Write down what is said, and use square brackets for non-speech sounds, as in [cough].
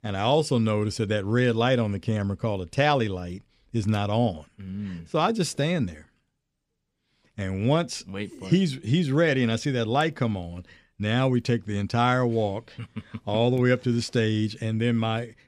and I also notice that that red light on the camera, called a tally light, is not on. Mm. So I just stand there. And once he's me. he's ready, and I see that light come on. Now we take the entire walk, [laughs] all the way up to the stage. And then my